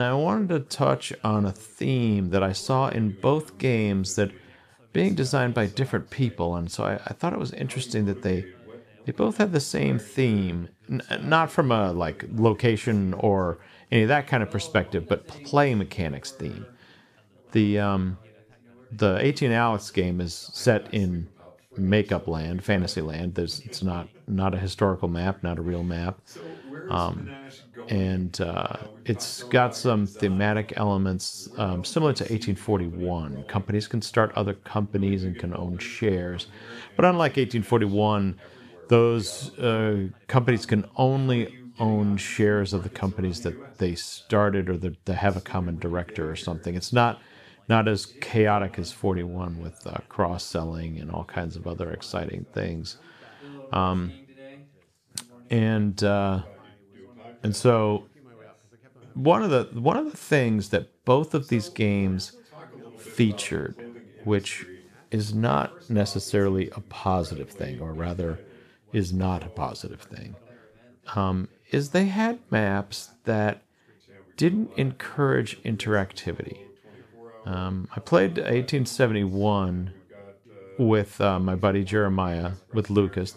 I wanted to touch on a theme that I saw in both games that being designed by different people. And so I, I thought it was interesting that they they both had the same theme. N- not from a like location or any of that kind of perspective, but play mechanics theme. The um the 18 Alex game is set in makeup land, fantasy land. There's it's not not a historical map, not a real map. Um and uh, it's got some thematic elements um, similar to 1841. Companies can start other companies and can own shares, but unlike 1841, those uh, companies can only own shares of the companies that they started or that they have a common director or something. It's not not as chaotic as 41 with uh, cross selling and all kinds of other exciting things. Um, and uh, and so, one of the one of the things that both of these games featured, which is not necessarily a positive thing, or rather, is not a positive thing, um, is they had maps that didn't encourage interactivity. Um, I played eighteen seventy one with uh, my buddy Jeremiah, with Lucas,